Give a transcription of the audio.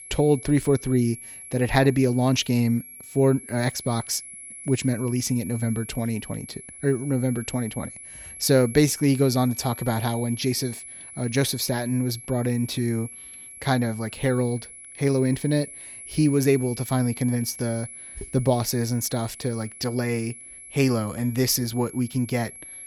told 343 that it had to be a launch game for Xbox, which meant releasing it November twenty twenty two or November twenty twenty. So basically, he goes on to talk about how when Joseph uh, Joseph Satin was brought into, kind of like Harold halo infinite he was able to finally convince the the bosses and stuff to like delay halo and this is what we can get